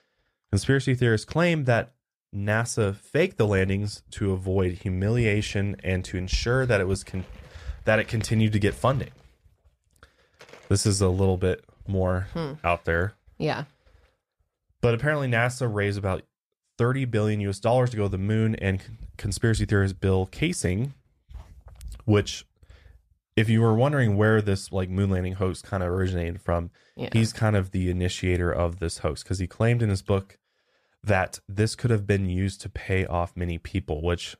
Conspiracy theorists claim that. NASA faked the landings to avoid humiliation and to ensure that it was con- that it continued to get funding. This is a little bit more hmm. out there. Yeah. But apparently NASA raised about 30 billion US dollars to go to the moon and con- conspiracy theorist Bill Casing which if you were wondering where this like moon landing hoax kind of originated from, yeah. he's kind of the initiator of this hoax cuz he claimed in his book that this could have been used to pay off many people which